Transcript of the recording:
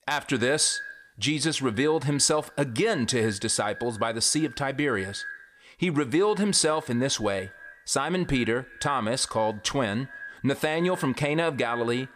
After this, Jesus revealed himself again to his disciples by the sea of Tiberias. He revealed himself in this way: Simon Peter, Thomas called twin, Nathaniel from Cana of Galilee,